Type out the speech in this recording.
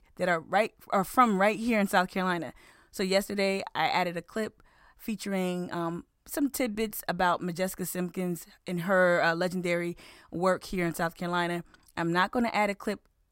that are right are from right here in South Carolina. So, yesterday, I added a clip. Featuring um, some tidbits about Majeska Simpkins and her uh, legendary work here in South Carolina. I'm not going to add a clip